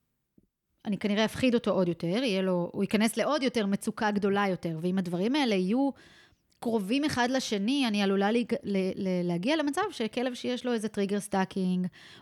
אני כנראה אפחיד אותו עוד יותר, יהיה לו, הוא ייכנס לעוד יותר מצוקה גדולה יותר, ואם הדברים האלה יהיו... קרובים אחד לשני, אני עלולה להגיע, להגיע למצב שכלב שיש לו איזה טריגר סטאקינג,